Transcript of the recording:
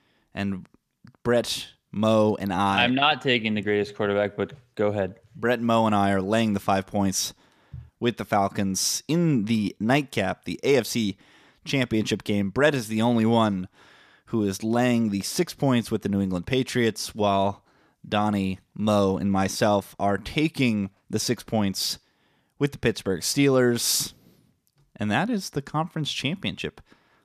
And Brett Moe and I I'm not taking the greatest quarterback, but go ahead. Brett Moe and I are laying the five points with the Falcons in the nightcap, the AFC championship game Brett is the only one who is laying the six points with the New England Patriots while Donnie Moe and myself are taking the six points with the Pittsburgh Steelers and that is the conference championship